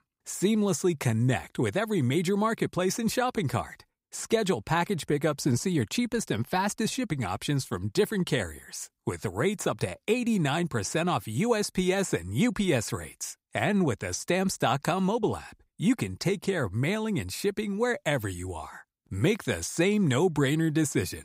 seamlessly connect with every major marketplace and shopping cart. Schedule package pickups and see your cheapest and fastest shipping options from different carriers. With rates up to 89% off USPS and UPS rates. And with the Stamps.com mobile app, you can take care of mailing and shipping wherever you are. Make the same no brainer